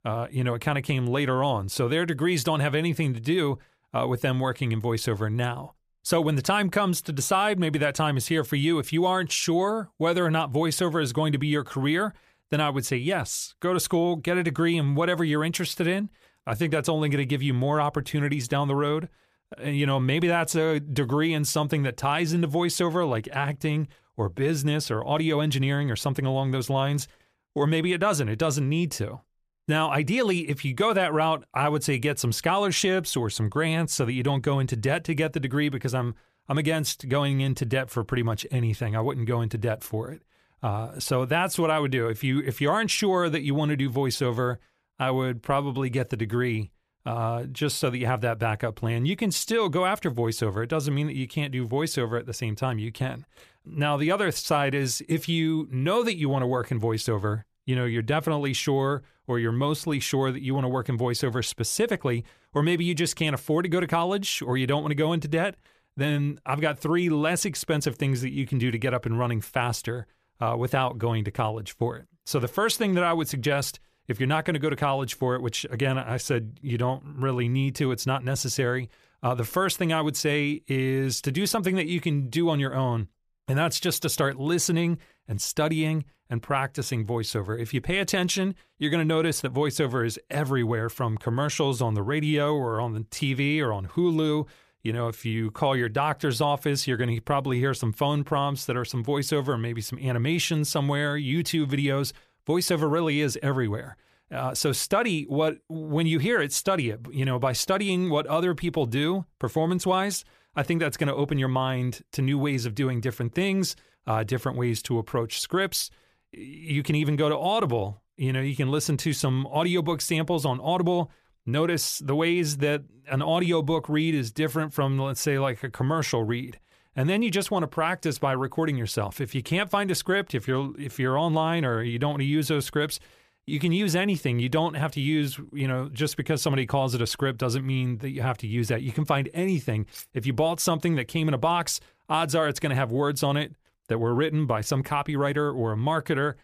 Uh, you know, it kind of came later on. So their degrees don't have anything to do uh, with them working in VoiceOver now. So when the time comes to decide, maybe that time is here for you. If you aren't sure whether or not VoiceOver is going to be your career, then I would say yes, go to school, get a degree in whatever you're interested in. I think that's only going to give you more opportunities down the road you know maybe that's a degree in something that ties into voiceover like acting or business or audio engineering or something along those lines or maybe it doesn't it doesn't need to now ideally if you go that route i would say get some scholarships or some grants so that you don't go into debt to get the degree because i'm i'm against going into debt for pretty much anything i wouldn't go into debt for it uh, so that's what i would do if you if you aren't sure that you want to do voiceover i would probably get the degree uh, just so that you have that backup plan, you can still go after voiceover. It doesn't mean that you can't do voiceover at the same time. You can. Now, the other side is if you know that you want to work in voiceover, you know, you're definitely sure or you're mostly sure that you want to work in voiceover specifically, or maybe you just can't afford to go to college or you don't want to go into debt, then I've got three less expensive things that you can do to get up and running faster uh, without going to college for it. So, the first thing that I would suggest. If you're not going to go to college for it, which again, I said you don't really need to, it's not necessary, uh, the first thing I would say is to do something that you can do on your own. And that's just to start listening and studying and practicing voiceover. If you pay attention, you're going to notice that voiceover is everywhere from commercials on the radio or on the TV or on Hulu. You know, if you call your doctor's office, you're going to probably hear some phone prompts that are some voiceover, maybe some animation somewhere, YouTube videos. Voiceover really is everywhere. Uh, So, study what, when you hear it, study it. You know, by studying what other people do performance wise, I think that's going to open your mind to new ways of doing different things, uh, different ways to approach scripts. You can even go to Audible. You know, you can listen to some audiobook samples on Audible. Notice the ways that an audiobook read is different from, let's say, like a commercial read and then you just want to practice by recording yourself if you can't find a script if you're if you're online or you don't want to use those scripts you can use anything you don't have to use you know just because somebody calls it a script doesn't mean that you have to use that you can find anything if you bought something that came in a box odds are it's going to have words on it that were written by some copywriter or a marketer